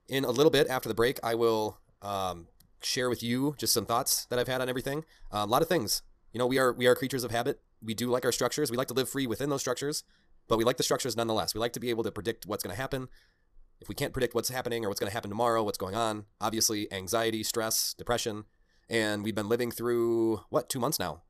in a little bit after the break i will um, share with you just some thoughts that i've had on everything a um, lot of things you know we are we are creatures of habit we do like our structures we like to live free within those structures but we like the structures nonetheless we like to be able to predict what's going to happen if we can't predict what's happening or what's gonna to happen tomorrow, what's going on, obviously anxiety, stress, depression. And we've been living through what, two months now